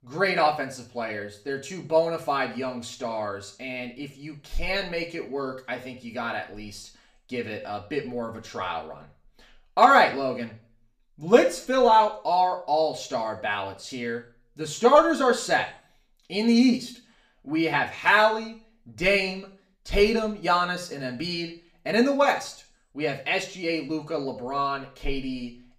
great offensive players. They're two bona fide young stars. And if you can make it work, I think you got to at least give it a bit more of a trial run. All right, Logan, let's fill out our all star ballots here. The starters are set in the East. We have Halley, Dame, Tatum, Giannis, and Embiid. And in the West, we have SGA, Luca, LeBron, KD,